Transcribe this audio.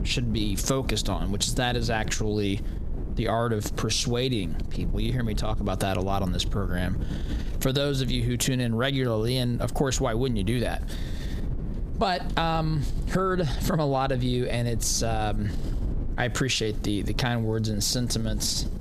should be focused on. Which is that is actually the art of persuading people. You hear me talk about that a lot on this program. For those of you who tune in regularly, and of course, why wouldn't you do that? But um, heard from a lot of you, and it's um, I appreciate the the kind words and sentiments.